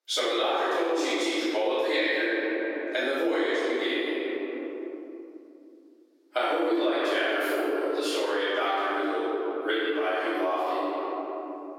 So the doctor told Chichi to pull up the anchor, and the voyage began. I hope you like chapter four of the story of Dr. Doolittle, written by Hugh Lofting.